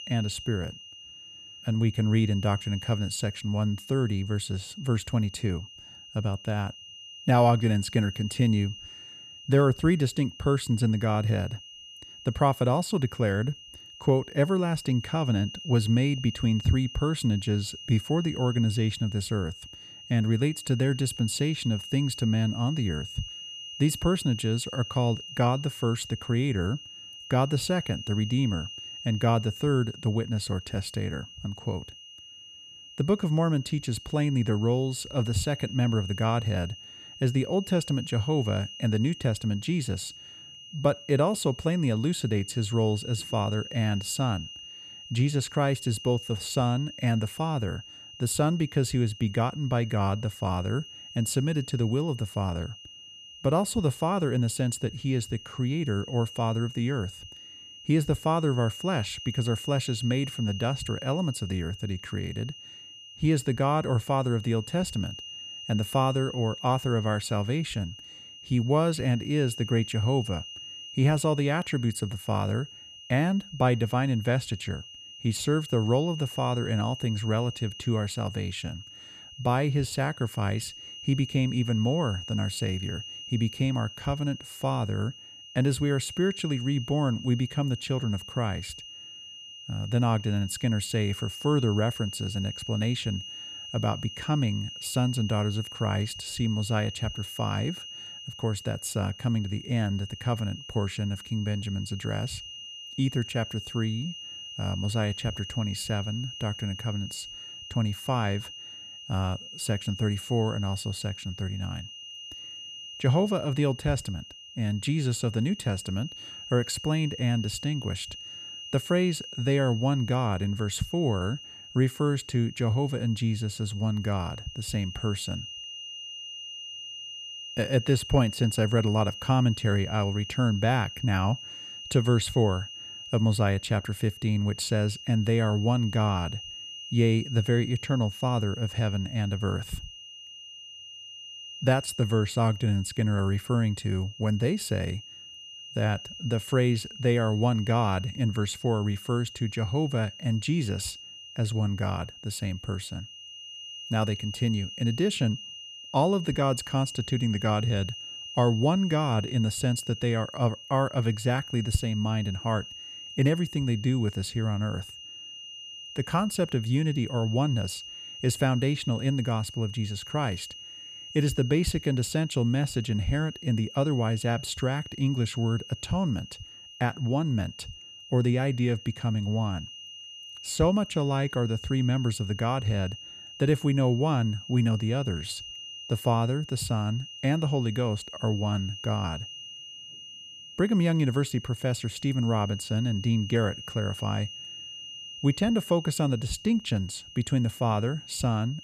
and a spirit. And we can read in Doctrine and Covenants, section 130, verses, verse 22 about that. Now, Ogden and Skinner continue There are three distinct persons in the Godhead. The prophet also declared, Quote, Everlasting covenant was made between three personages before the organization of this earth, and relates to their dispensation of things to men on the earth. These personages are called God the First, the Creator; God the Second, the Redeemer; and God the Third, the Witness or Testator. Unquote. The Book of Mormon teaches plainly the roles of the second member of the Godhead, as the Old Testament Jehovah and the New Testament Jesus. But it also plainly elucidates his roles as Father and Son. Jesus Christ is both the Son and the Father the Son because he was begotten by God the Father and submitted to the will of the Father, but also the Father in the sense that he is the Creator or Father of the earth. He is the Father of our flesh because our flesh is made from the dust or elements of the earth that he created. He is the God or Father of the Old Testament and the Father or Author of our salvation. He was and is the great Jehovah. He has all the attributes of the Father, and by divine investiture, he served the role of the Father in all things relative to our salvation. By his sacrifice, he became even more than our Savior. He became our covenant Father, and as we are spiritually reborn, we become the children of Christ. Uh, then Ogden and Skinner say, for further references and explanation about becoming sons and daughters of Christ, see Mosiah chapter 5. Of course, that's uh, coming to the end, of the covenant portion of King Benjamin's address, Ether chapter three, uh, Mosiah chapter twenty-seven, Doctrine and Covenants twenty-five, uh, section thirty-four, and also section thirty-nine. Jehovah of the Old Testament and Jesus of the New Testament are explained and distinguished. The phrase "they are one God" in verse four refers to Jehovah and Jesus as one God, the same person. At this point, since I've read a lot of commentary, I will return back now to verse 4 of Mosiah chapter 15, which says, And they are one God, yea, the very eternal Father of heaven and of earth. That's the verse Ogden and Skinner are referring to when they say that the phrase, They are one God, in verse 4 refers to Jehovah and Jesus as one God, the same person. Now they continue, In addition, all of the gods constituting the Godhead are one God in the sense that they are of, are of exactly the same mind and heart in everything they do with us here on earth. The concept of unity or oneness is foundational in the Gospel of Jesus Christ. It is the basic and essential message inherent in the otherwise abstract English word atonement, at one-ment, or the idea of becoming one. So much alike are the three members of the Godhead that if we know one, we know the others. The Father, the Son, and the Holy Ghost are one God. Brigham Young University Professor Stephen Robinson and Dean Garrett clarify We tend to focus on the distinctions between the Father, Son,